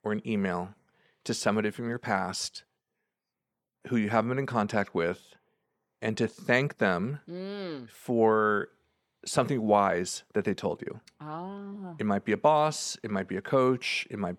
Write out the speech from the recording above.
or an email to somebody from your past who you haven't been in contact with and to thank them mm. for something wise that they told you. Oh. It might be a boss, it might be a coach, it might